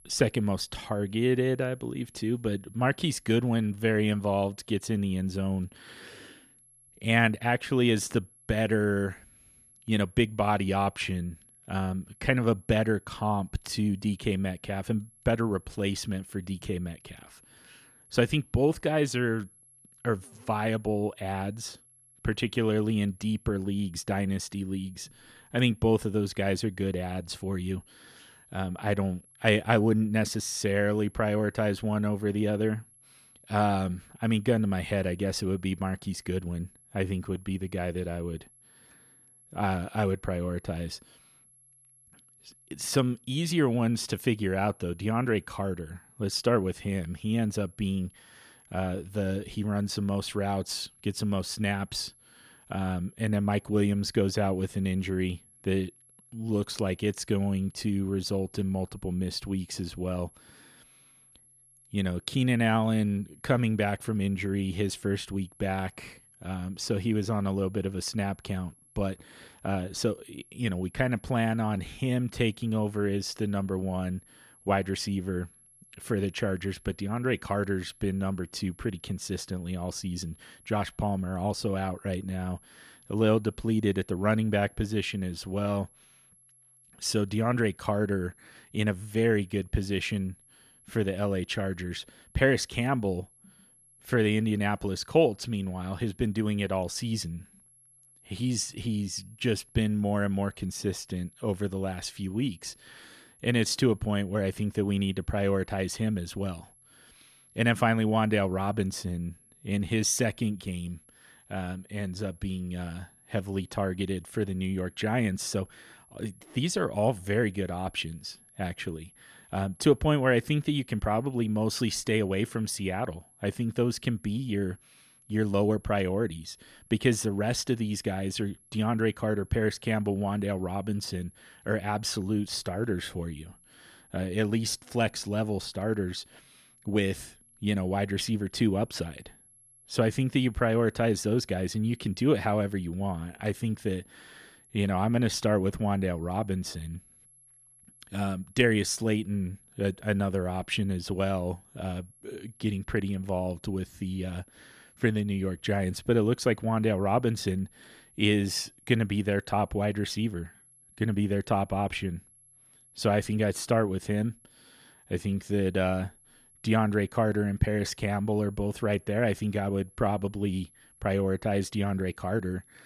second most targeted, I believe too, but Marquise Goodwin, very involved, gets in the end zone and actually is the better, you know, big body option. Um, kind of a better comp to DK Metcalf and better replacement for DK Metcalf. So I think both guys are are viable ads, particularly in deeper leagues, dynasty leagues. I think both of those guys are good ads for you. Um, I don't. I I wouldn't necessarily prioritize one over the other. Um, I mean, gun to my head, I guess it would be Marquise Goodwin. I think would be the guy that I would. Uh, I would prioritize some easier ones to figure out though. DeAndre Carter. Let's start with him. He ends up being uh, the he runs the most routes, gets the most snaps, um, and then Mike Williams goes out with an injury that. Looks like it's going to result in multiple missed weeks as well. You know, Keenan Allen coming back from injury, his first week back. Um, so he was on a little bit of a snap count. But uh, so, you know, we kind of plan on him taking over as the number one wide receiver for the Chargers. But DeAndre Carter's been number two pretty consistently all season. Josh Palmer also out right now, a little depleted at the running back position as well so deandre carter in a very good position for the la chargers paris campbell for the indianapolis colts meanwhile has been doing it all season he's he's just been more and more consistent over the last few weeks and it's to a point where i think that we need to prioritize him as well and then finally wandale robinson in his second game um, ends up being uh Heavily targeted for the New York Giants, so these are all very good options. Actually, um, to a point where I think that you can probably mostly stay away from Seattle. I think those can be your your lower priorities because the rest of these guys are DeAndre Carter, Paris Campbell, Wandale Robinson, are absolute starters for you, uh, at least flex level starters with you know wide receiver two upside. So, I think that you prioritize those guys and you can do it however you want. I think that, you know, I'm going to start with Wandale Robinson. Um, Darius Slayton, a, another option as well, uh, getting pretty involved with the, uh, for the New York Giants. But it looks like Wandale Robinson is going to be their top wide receiver, going to be their top option. So, I think I'd start with him. I think that, uh, DeAndre Carter and Paris Campbell are both right there. I think I would probably prioritize DeAndre Carter, uh,